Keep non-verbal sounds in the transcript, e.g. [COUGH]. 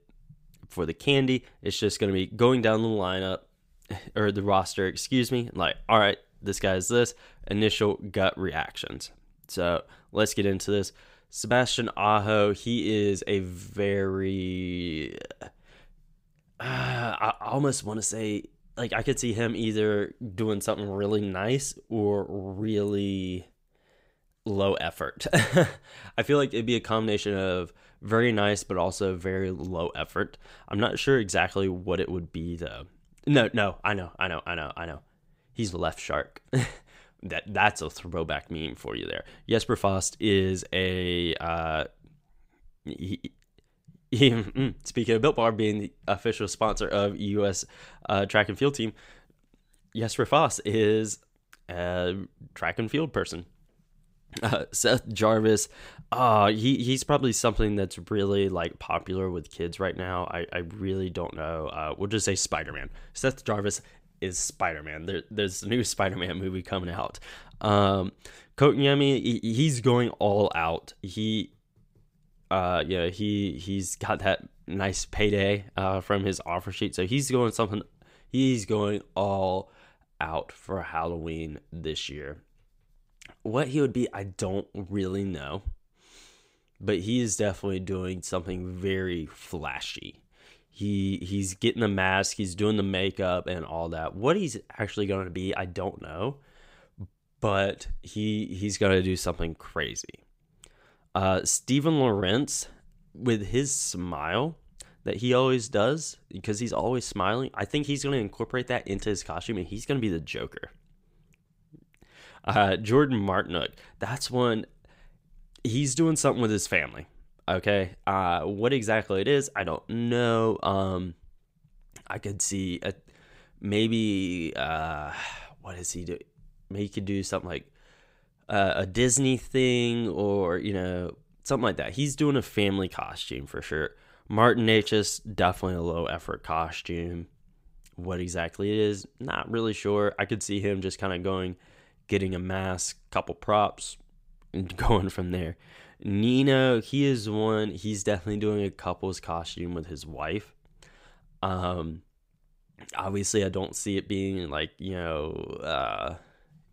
for the candy it's just going to be going down the lineup or the roster, excuse me. Like, all right, this guy's this initial gut reactions. So let's get into this. Sebastian Aho, he is a very, uh, I almost want to say, like, I could see him either doing something really nice or really low effort. [LAUGHS] I feel like it'd be a combination of very nice, but also very low effort. I'm not sure exactly what it would be though. No, no, I know, I know, I know, I know. He's the left shark. [LAUGHS] that That's a throwback meme for you there. Jesper Foss is a, uh, he, he, mm-hmm. speaking of Bilt Bar being the official sponsor of U.S. Uh, track and field team, Jesper Foss is a track and field person. Uh, Seth Jarvis, uh, he, he's probably something that's really like popular with kids right now. I, I really don't know. Uh, we'll just say Spider Man. Seth Jarvis is Spider Man. There, there's a new Spider Man movie coming out. Um, Kotnami he, he's going all out. He, uh, you know, he he's got that nice payday uh, from his offer sheet, so he's going something. He's going all out for Halloween this year. What he would be, I don't really know. But he is definitely doing something very flashy. He he's getting the mask, he's doing the makeup and all that. What he's actually gonna be, I don't know. But he he's gonna do something crazy. Uh Steven Lorenz, with his smile that he always does, because he's always smiling, I think he's gonna incorporate that into his costume and he's gonna be the Joker. Uh, Jordan Martinook, that's one. He's doing something with his family. Okay. Uh, what exactly it is, I don't know. Um, I could see a, maybe, uh, what is he doing? Maybe he could do something like uh, a Disney thing or, you know, something like that. He's doing a family costume for sure. Martin is definitely a low effort costume. What exactly it is, not really sure. I could see him just kind of going. Getting a mask, couple props, and going from there. Nino, he is one, he's definitely doing a couples costume with his wife. Um obviously I don't see it being like, you know, uh,